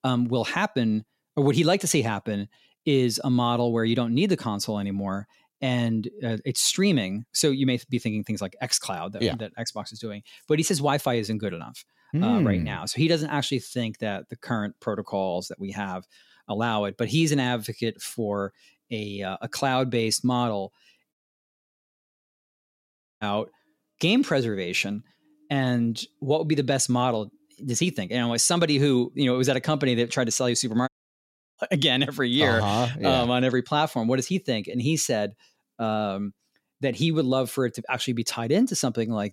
um, will happen or what he would like to see happen?" Is a model where you don't need the console anymore, and uh, it's streaming. So you may be thinking things like XCloud that, yeah. that Xbox is doing. But he says Wi-Fi isn't good enough uh, mm. right now. So he doesn't actually think that the current protocols that we have allow it. But he's an advocate for a, uh, a cloud-based model. about game preservation and what would be the best model. Does he think? You know, and somebody who you know it was at a company that tried to sell you Super Mario again every year uh-huh. yeah. um, on every platform. What does he think? And he said um, that he would love for it to actually be tied into something